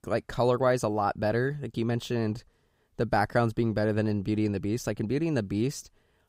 like color wise a lot better like you mentioned the backgrounds being better than in Beauty and the Beast. Like in Beauty and the Beast,